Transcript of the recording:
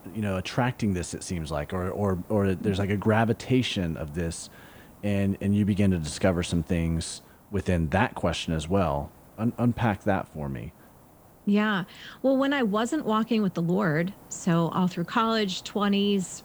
you know, attracting this? It seems like, or or or there's mm-hmm. like a gravitation of this, and and you begin to discover some things within that question as well. Un- unpack that for me yeah well when i wasn't walking with the lord so all through college 20s